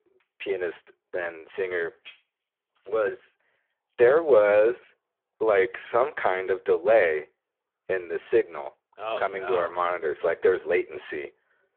pianist and singer, was there was like some kind of delay in the signal oh, coming oh. to our monitors. Like there was latency.